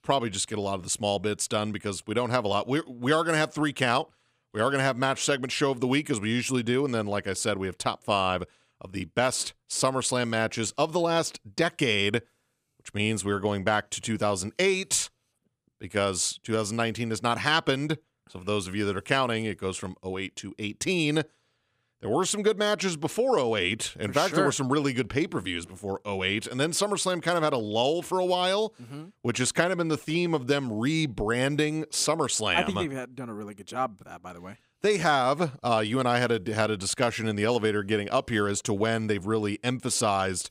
probably just get a lot of the small bits done because we don't have a lot. We're, we are going to have three count. We are going to have match segment show of the week as we usually do. And then, like I said, we have top five of the best SummerSlam matches of the last decade, which means we are going back to 2008 because 2019 has not happened. So for those of you that are counting, it goes from 08 to 18. There were some good matches before 08. In for fact, sure. there were some really good pay-per-views before 08. And then SummerSlam kind of had a lull for a while, mm-hmm. which has kind of been the theme of them rebranding SummerSlam. I think they've done a really good job of that, by the way. They have. Uh, you and I had a, had a discussion in the elevator getting up here as to when they've really emphasized